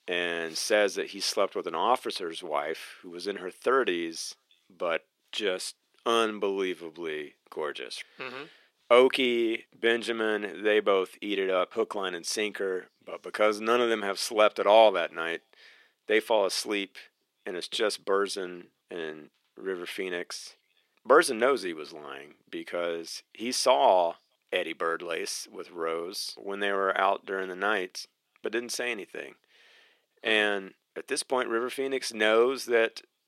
and says that he slept with an officer's wife who was in her 30s, but just unbelievably gorgeous. Mm-hmm. Oki, Benjamin, they both eat it up hook, line, and sinker. But because none of them have slept at all that night, they fall asleep and it's just Burzin and River Phoenix. Burzin knows he was lying because he saw Eddie Birdlace with Rose when they were out during the night, but didn't say anything. Mm-hmm. And at this point, River Phoenix knows that